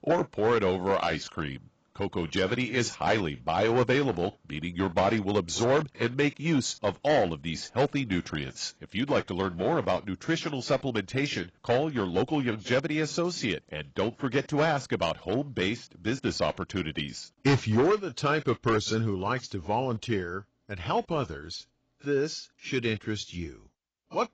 or pour it over ice cream. Cocogevity is highly bioavailable, meaning your body will absorb and make use of all of these healthy nutrients. If you'd like to learn more about nutritional supplementation, call your local longevity associate and don't forget to ask about home based business opportunities. If you're the type of person who likes to volunteer and help others, this should interest you. What